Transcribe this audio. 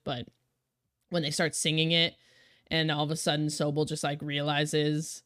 but when they start singing it and all of a sudden Sobel just like realizes